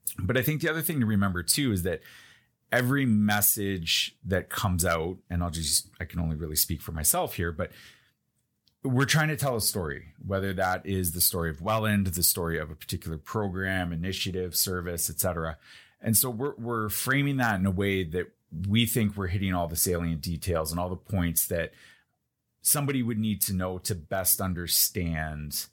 But I think the other thing to remember too is that every message that comes out, and I'll just I can only really speak for myself here, but we're trying to tell a story, whether that is the story of Welland, the story of a particular program, initiative, service, etc. And so we're we're framing that in a way that we think we're hitting all the salient details and all the points that. Somebody would need to know to best understand